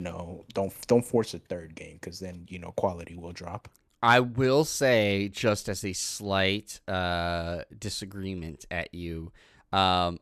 know, don't don't force a third game because then you know quality will drop. I will say, just as a slight uh, disagreement at you, um,